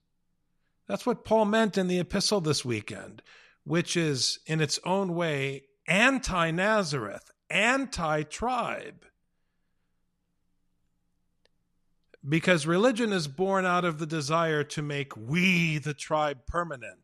That's what Paul meant in the epistle this weekend, which is in its own way anti Nazareth, anti tribe. Because religion is born out of the desire to make we, the tribe,